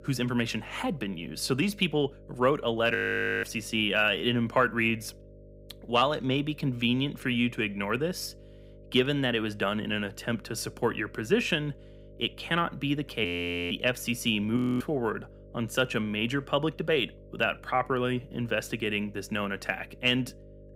whose information had been used. So these people wrote a letter FCC. Uh, it in part reads While it may be convenient for you to ignore this, given that it was done in an attempt to support your position it cannot be the case the fcc moves forward on such a major public debate without properly investigating this known attack and